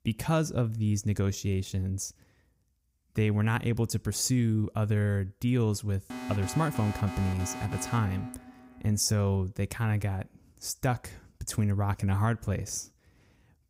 because of these negotiations, they were not able to pursue other deals with other smartphone companies at the time. And so they kind of got stuck between a rock and a hard place.